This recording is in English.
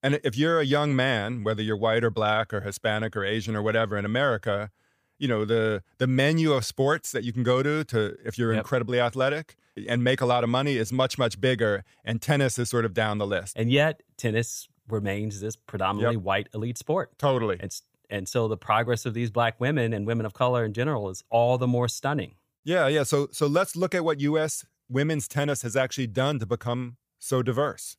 and if you're a young man, whether you're white or black or Hispanic or Asian or whatever in america, you know the the menu of sports that you can go to to if you're yep. incredibly athletic and make a lot of money is much, much bigger, and tennis is sort of down the list and yet tennis remains this predominantly yep. white elite sport, totally it's and so the progress of these black women and women of color in general is all the more stunning. Yeah, yeah. So so let's look at what US women's tennis has actually done to become so diverse.